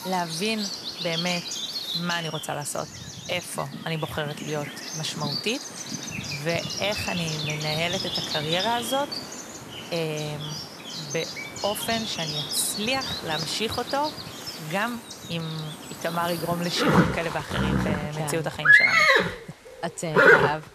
להבין באמת מה אני רוצה לעשות, איפה אני בוחרת להיות משמעותית, ואיך אני מנהלת את הקריירה הזאת, um, באופן שאני אצליח להמשיך אותו, גם אם איתמר יגרום לשינויים כאלה ואחרים במציאות כן. החיים שלנו. את